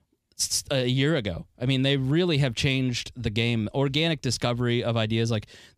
A year ago. I mean, they really have changed the game. Organic discovery of ideas, like